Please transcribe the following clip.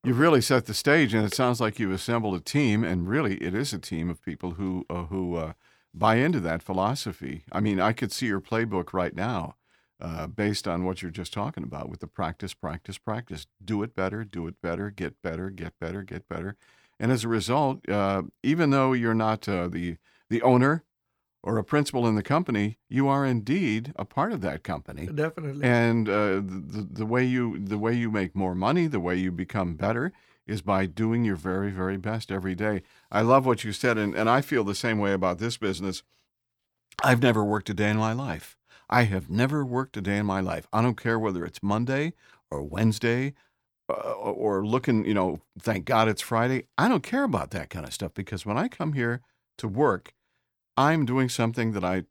okay. really set the stage, and it sounds like you've assembled a team, and really, it is a team of people who, uh, who uh, buy into that philosophy. I mean, I could see your playbook right now. Uh, based on what you're just talking about with the practice practice practice, do it better, do it better, get better, get better, get better. And as a result, uh, even though you're not uh, the, the owner or a principal in the company, you are indeed a part of that company definitely And uh, the, the way you the way you make more money, the way you become better is by doing your very very best every day. I love what you said and, and I feel the same way about this business. I've never worked a day in my life. I have never worked a day in my life. I don't care whether it's Monday or Wednesday uh, or looking you know, thank God it's Friday. I don't care about that kind of stuff because when I come here to work, I'm doing something that I